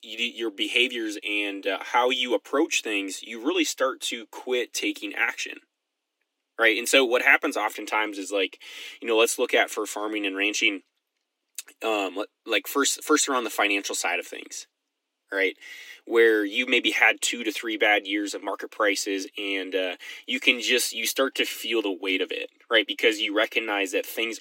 your behaviors and how you approach things you really start to quit taking action right and so what happens oftentimes is like you know let's look at for farming and ranching um like first first around the financial side of things right where you maybe had two to three bad years of market prices, and uh, you can just you start to feel the weight of it, right? Because you recognize that things